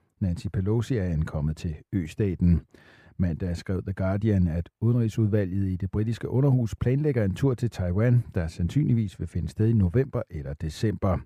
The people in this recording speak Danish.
Nancy Pelosi er ankommet til Østaten. Mandag skrev The Guardian, at udenrigsudvalget i det britiske underhus planlægger en tur til Taiwan, der sandsynligvis vil finde sted i november eller december.